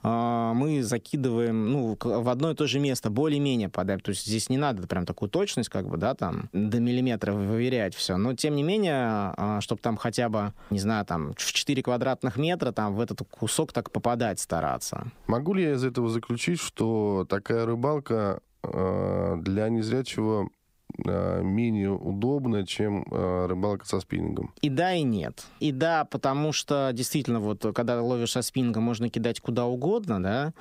мы закидываем ну, в одно и то же место, более-менее подаем. То есть здесь не надо прям такую точность, как бы, да, там, до миллиметра выверять все. Но, тем не менее, чтобы там хотя бы, не знаю, там, в 4 квадратных метра там в этот кусок так попадать стараться. Могу ли я из этого заключить, что такая рыбалка э, для незрячего менее удобно, чем рыбалка со спиннингом. И да, и нет. И да, потому что действительно вот когда ловишь со спиннингом, можно кидать куда угодно, да,